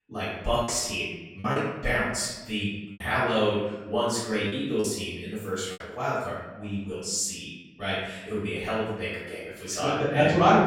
like bucks team might bounce the hallowed once great Eagles team in the first round of the wild card, we will see, right. It would be a hell of a Baker game. If we saw but, it, that, that's it, what I had